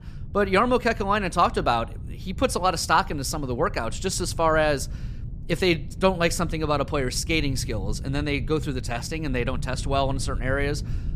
but yarmo kekalina talked about he puts a lot of stock into some of the workouts just as far as if they don't like something about a player's skating skills and then they go through the testing and they don't test well in certain areas